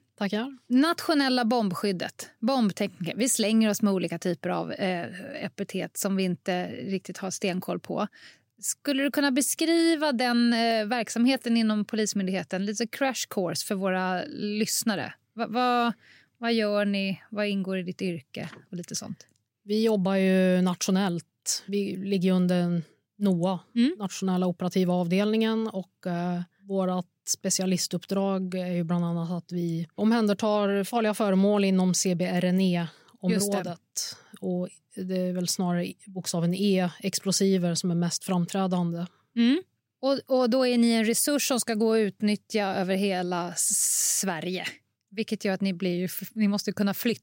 Tackar. Nationella bombskyddet, bombtekniker. Vi slänger oss med olika typer av epitet som vi inte riktigt har stenkoll på. Skulle du kunna beskriva den eh, verksamheten inom polismyndigheten? Lite crash course för våra lyssnare. Va, va, vad gör ni, vad ingår i ditt yrke? Och lite sånt. Vi jobbar ju nationellt. Vi ligger under NOA, mm. Nationella operativa avdelningen. Eh, Vårt specialistuppdrag är ju bland annat att vi omhändertar farliga föremål inom CBRNE-området. Och Det är väl snarare bokstaven E, explosiver, som är mest framträdande. Mm. Och, och då är ni en resurs som ska gå att utnyttja över hela s- Sverige. Vilket gör att ni, blir f- ni måste kunna